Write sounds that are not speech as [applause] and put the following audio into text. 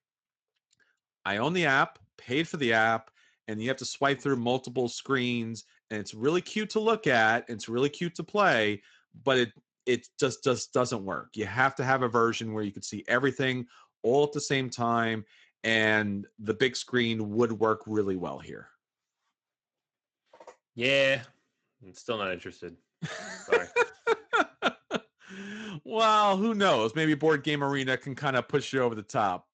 i own the app paid for the app and you have to swipe through multiple screens and it's really cute to look at and it's really cute to play but it it just just doesn't work you have to have a version where you could see everything all at the same time and the big screen would work really well here yeah I'm still not interested Sorry. [laughs] well who knows maybe board game arena can kind of push you over the top